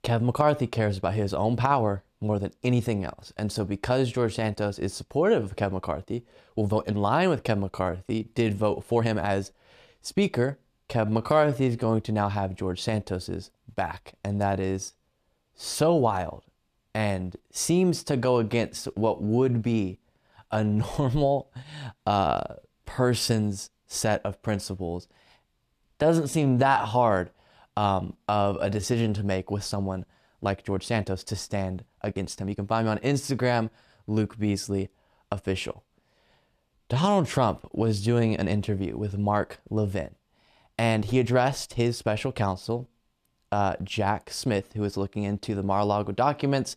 Kevin McCarthy cares about his own power more than anything else. And so, because George Santos is supportive of Kevin McCarthy, will vote in line with Kevin McCarthy, did vote for him as Speaker. Kev McCarthy is going to now have George Santos' back. And that is so wild and seems to go against what would be a normal uh, person's set of principles. Doesn't seem that hard um, of a decision to make with someone like George Santos to stand against him. You can find me on Instagram, Luke Beasley, official. Donald Trump was doing an interview with Mark Levin. And he addressed his special counsel, uh, Jack Smith, who was looking into the Mar a Lago documents